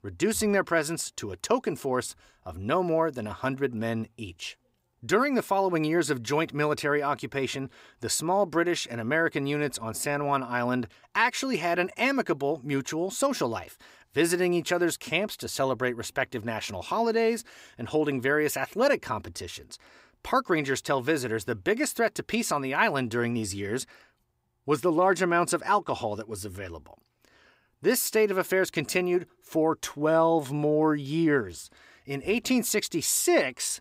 reducing their presence to a token force of no more than 100 men each. During the following years of joint military occupation, the small British and American units on San Juan Island actually had an amicable mutual social life, visiting each other's camps to celebrate respective national holidays and holding various athletic competitions. Park rangers tell visitors the biggest threat to peace on the island during these years was the large amounts of alcohol that was available. This state of affairs continued for 12 more years. In 1866,